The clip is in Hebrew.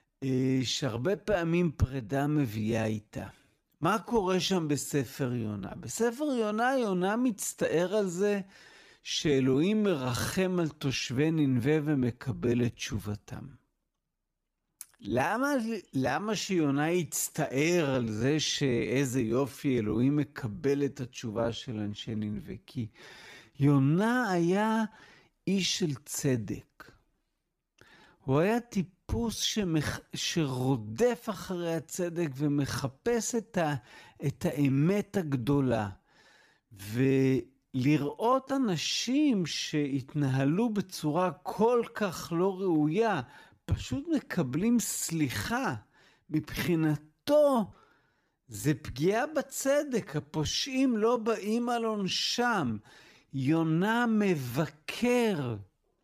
אה, שהרבה פעמים פרידה מביאה איתה. מה קורה שם בספר יונה? בספר יונה, יונה מצטער על זה שאלוהים מרחם על תושבי ננבה ומקבל את תשובתם. למה, למה שיונה יצטער על זה שאיזה יופי, אלוהים מקבל את התשובה של אנשי ננבה? כי יונה היה איש של צדק. הוא היה טיפוס שרודף אחרי הצדק ומחפש את האמת הגדולה. ולראות אנשים שהתנהלו בצורה כל כך לא ראויה, פשוט מקבלים סליחה. מבחינתו, זה פגיעה בצדק, הפושעים לא באים על עונשם. יונה מבקר,